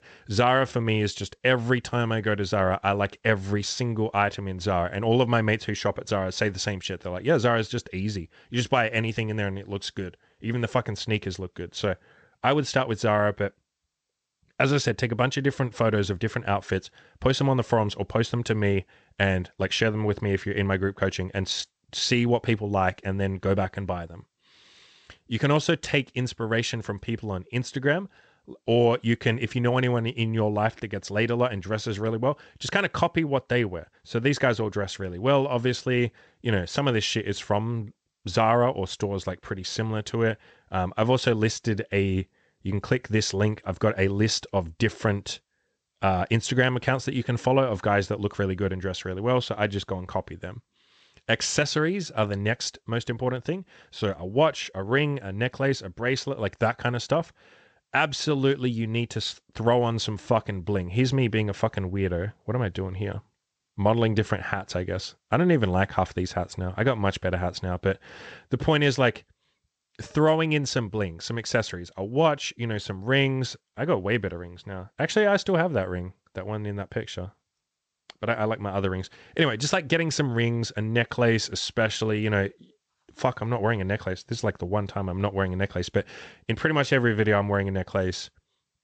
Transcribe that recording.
Zara for me is just every time I go to Zara, I like every single item in Zara and all of my mates who shop at Zara say the same shit. They're like, "Yeah, Zara is just easy. You just buy anything in there and it looks good. Even the fucking sneakers look good." So, I would start with Zara, but as I said, take a bunch of different photos of different outfits, post them on the forums or post them to me and like share them with me if you're in my group coaching and st- see what people like and then go back and buy them. You can also take inspiration from people on Instagram or you can, if you know anyone in your life that gets laid a lot and dresses really well, just kind of copy what they wear. So these guys all dress really well, obviously. You know, some of this shit is from Zara or stores like pretty similar to it. Um, I've also listed a you can click this link. I've got a list of different uh, Instagram accounts that you can follow of guys that look really good and dress really well. So I just go and copy them. Accessories are the next most important thing. So a watch, a ring, a necklace, a bracelet, like that kind of stuff. Absolutely, you need to s- throw on some fucking bling. Here's me being a fucking weirdo. What am I doing here? Modeling different hats, I guess. I don't even like half of these hats now. I got much better hats now. But the point is, like, Throwing in some bling, some accessories, a watch, you know, some rings. I got way better rings now. Actually, I still have that ring, that one in that picture, but I, I like my other rings. Anyway, just like getting some rings, a necklace, especially, you know, fuck, I'm not wearing a necklace. This is like the one time I'm not wearing a necklace, but in pretty much every video, I'm wearing a necklace.